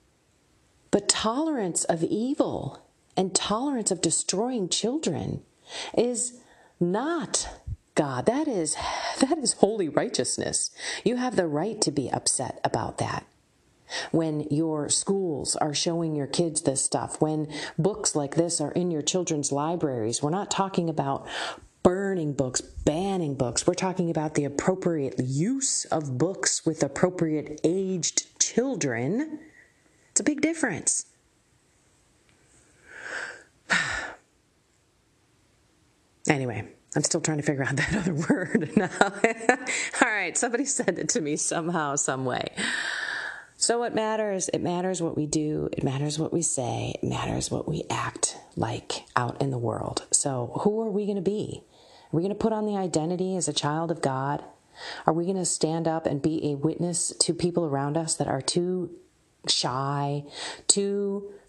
But tolerance of evil and tolerance of destroying children is not God. That is. That is holy righteousness. You have the right to be upset about that. When your schools are showing your kids this stuff, when books like this are in your children's libraries, we're not talking about burning books, banning books. We're talking about the appropriate use of books with appropriate aged children. It's a big difference. anyway. I'm still trying to figure out that other word now all right, somebody said it to me somehow some way, so what matters it matters what we do. it matters what we say. it matters what we act like out in the world. So who are we gonna be? Are we gonna put on the identity as a child of God? Are we gonna stand up and be a witness to people around us that are too shy, too